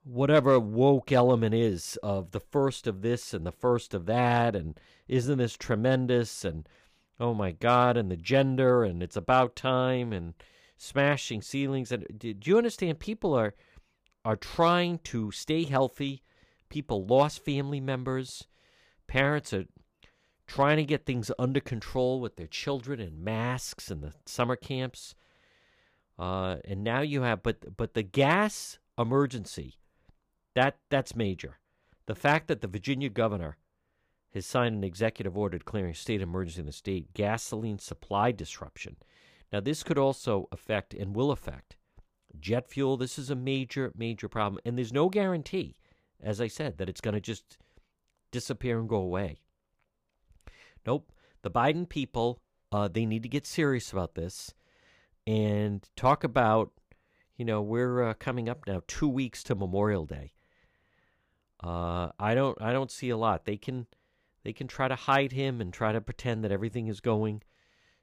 whatever woke element is of the first of this and the first of that, and isn't this tremendous and. Oh my God! And the gender, and it's about time, and smashing ceilings. And do you understand? People are are trying to stay healthy. People lost family members. Parents are trying to get things under control with their children and masks and the summer camps. Uh, and now you have, but but the gas emergency. That that's major. The fact that the Virginia governor. Has signed an executive order declaring a state emergency in the state gasoline supply disruption. Now this could also affect and will affect jet fuel. This is a major major problem, and there's no guarantee, as I said, that it's going to just disappear and go away. Nope. The Biden people, uh, they need to get serious about this and talk about. You know, we're uh, coming up now two weeks to Memorial Day. Uh, I don't I don't see a lot. They can. They can try to hide him and try to pretend that everything is going